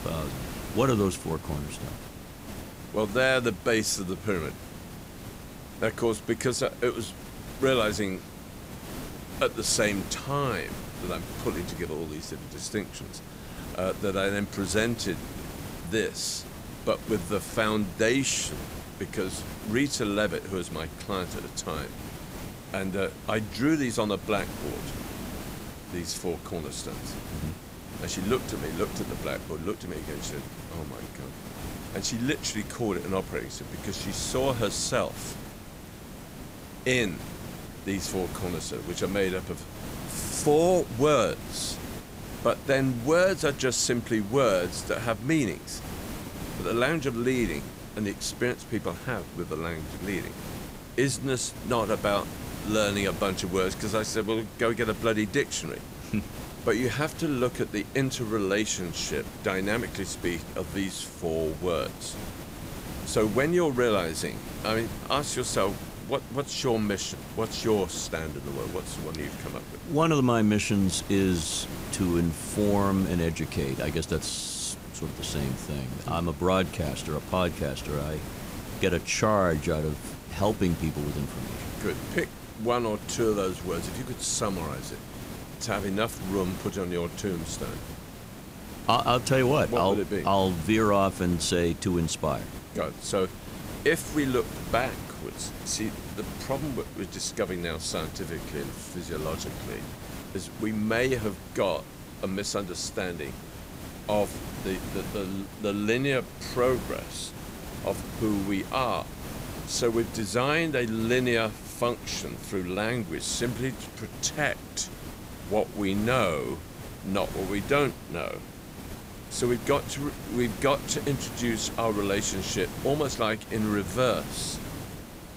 Mm. What are those four cornerstones? Well, they're the base of the pyramid of course, because it was realizing at the same time that i'm pulling together all these different distinctions uh, that i then presented this, but with the foundation, because rita levitt, who was my client at the time, and uh, i drew these on a the blackboard, these four cornerstones. Mm-hmm. and she looked at me, looked at the blackboard, looked at me again, and she said, oh my god. and she literally called it an operating system because she saw herself, in these four corners, so, which are made up of four words but then words are just simply words that have meanings but the language of leading and the experience people have with the language of leading isn't this not about learning a bunch of words because i said well go get a bloody dictionary but you have to look at the interrelationship dynamically speaking of these four words so when you're realizing I mean, ask yourself what What's your mission? What's your stand in the world? What's the one you've come up with? One of my missions is to inform and educate. I guess that's sort of the same thing. I'm a broadcaster, a podcaster. I get a charge out of helping people with information. Good. Pick one or two of those words, if you could summarize it. To have enough room put on your tombstone. I'll, I'll tell you what. What would I'll veer off and say to inspire. Good. So. If we looked backwards, see, the problem we're discovering now scientifically and physiologically is we may have got a misunderstanding of the, the, the, the linear progress of who we are. So we've designed a linear function through language simply to protect what we know, not what we don't know. So, we've got, to, we've got to introduce our relationship almost like in reverse.